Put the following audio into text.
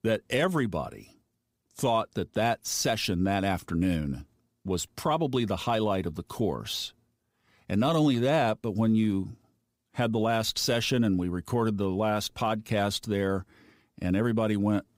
that everybody thought that that session that afternoon was probably the highlight of the course. And not only that, but when you had the last session and we recorded the last podcast there, and everybody went